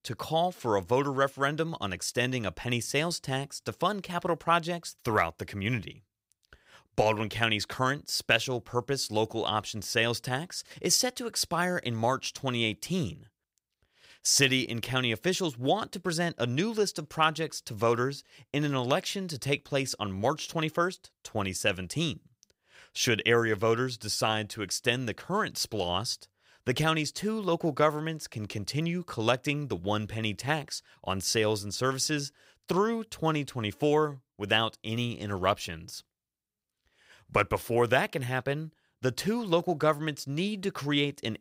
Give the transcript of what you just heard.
to call for a voter referendum on extending a penny sales tax to fund capital projects throughout the community. Baldwin County's current special purpose local option sales tax is set to expire in March 2018. City and county officials want to present a new list of projects to voters in an election to take place on March 21, 2017. Should area voters decide to extend the current SPLOST, the county's two local governments can continue collecting the one penny tax on sales and services through 2024 without any interruptions. But before that can happen, the two local governments need to create an